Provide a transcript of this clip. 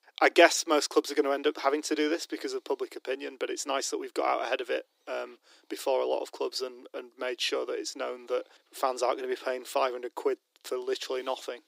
I guess most clubs are going to end up having to do this because of public opinion, but it's nice that we've got out ahead of it um, before a lot of clubs and, and made sure that it's known that fans aren't going to be paying 500 quid for literally nothing